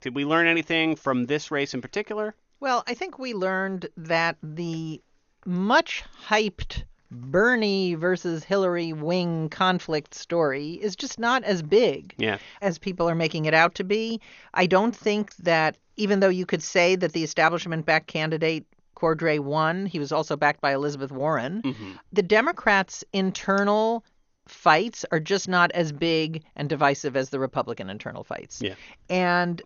Did we learn anything from this race in particular? Well, I think we learned that the much-hyped Bernie versus Hillary wing conflict story is just not as big yeah. as people are making it out to be. I don't think that even though you could say that the establishment back candidate Cordray won. He was also backed by Elizabeth Warren. Mm-hmm. The Democrats' internal fights are just not as big and divisive as the Republican internal fights. Yeah. And